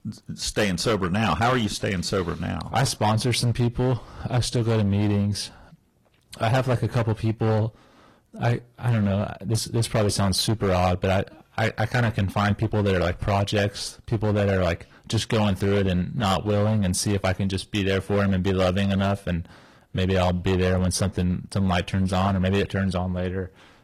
staying sober now? how are you staying sober now? I sponsor some people I still go to meetings I have like a couple people i I don't know this this probably sounds super odd but i i I kind of can find people that are like projects people that are like just going through it and not willing and see if I can just be there for them and be loving enough and maybe i'll be there when something some light turns on or maybe it turns on later